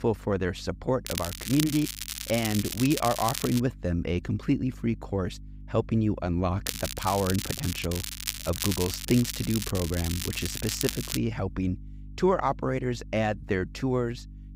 for their support of our community and we are offering with them a completely free course helping you unlock the power and potential of Google's things to do program, which is specifically helping tour operators add their tours